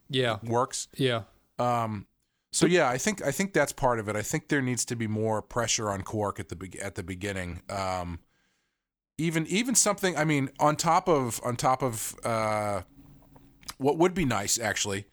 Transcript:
Yeah. Works. Yeah. Um, so, so yeah, I think, I think that's part of it. I think there needs to be more pressure on quark at the, be- at the beginning. Um, even, even something, I mean, on top of, on top of, uh, what would be nice actually